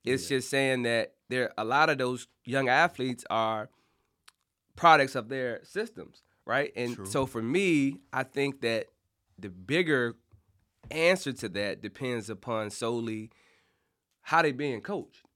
It's yeah, yeah. just saying that there a lot of those young athletes are products of their systems, right? And True. so for me, I think that the bigger answer to that depends upon solely how they're being coached.